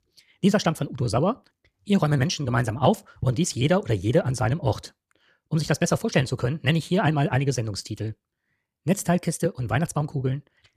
Dieser stammt von Udo Sauer. Hier räumen Menschen gemeinsam auf und dies jeder oder jede an seinem Ort. Um sich das besser vorstellen zu können, nenne ich hier einmal einige Sendungstitel. Netzteilkiste und Weihnachtsbaumkugeln.